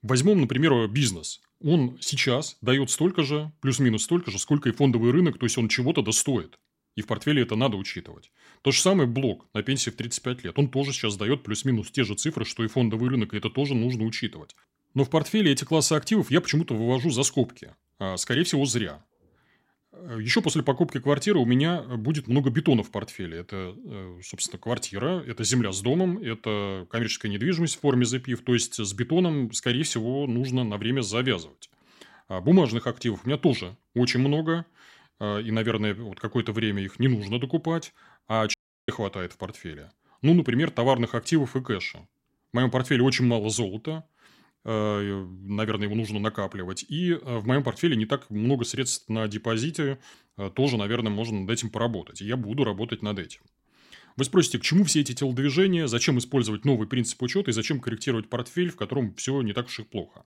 Возьмем, например, бизнес. Он сейчас дает столько же, плюс-минус столько же, сколько и фондовый рынок, то есть он чего-то достоит. И в портфеле это надо учитывать. То же самый блок на пенсии в 35 лет. Он тоже сейчас дает плюс-минус те же цифры, что и фондовый рынок. И это тоже нужно учитывать. Но в портфеле эти классы активов я почему-то вывожу за скобки. Скорее всего, зря. Еще после покупки квартиры у меня будет много бетона в портфеле. Это, собственно, квартира, это земля с домом, это коммерческая недвижимость в форме запив. То есть, с бетоном, скорее всего, нужно на время завязывать. Бумажных активов у меня тоже очень много. И, наверное, вот какое-то время их не нужно докупать. А чего не хватает в портфеле? Ну, например, товарных активов и кэша. В моем портфеле очень мало золота. Наверное, его нужно накапливать. И в моем портфеле не так много средств на депозите. Тоже, наверное, можно над этим поработать. И я буду работать над этим. Вы спросите, к чему все эти телодвижения? Зачем использовать новый принцип учета? И зачем корректировать портфель, в котором все не так уж и плохо?